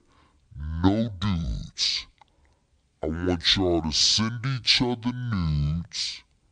No dudes. I want y'all to send each other nudes